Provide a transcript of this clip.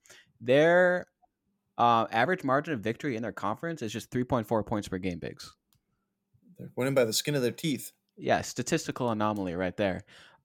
their uh, average margin of victory in their conference is just 3.4 points per game, bigs. They're winning by the skin of their teeth. Yeah, statistical anomaly right there.